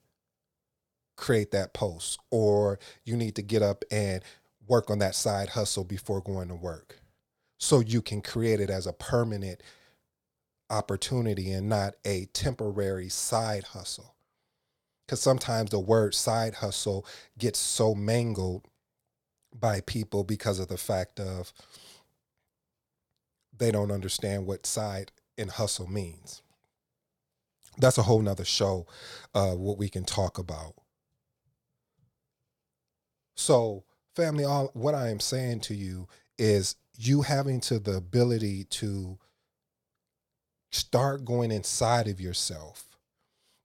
create that post or you need to get up and work on that side hustle before going to work so you can create it as a permanent opportunity and not a temporary side hustle? because sometimes the word side hustle gets so mangled by people because of the fact of they don't understand what side and hustle means that's a whole nother show uh, what we can talk about so family all what i am saying to you is you having to the ability to start going inside of yourself